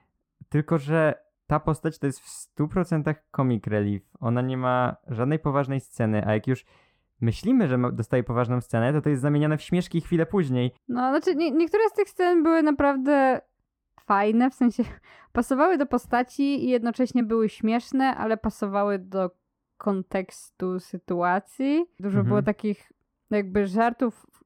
Tylko, że ta postać to jest w 100% comic relief. Ona nie ma żadnej poważnej sceny, a jak już myślimy, że ma, dostaje poważną scenę, to to jest zamieniane w śmieszki chwilę później. No, znaczy nie, niektóre z tych scen były naprawdę fajne, w sensie pasowały do postaci i jednocześnie były śmieszne, ale pasowały do. Kontekstu sytuacji. Dużo mhm. było takich, jakby żartów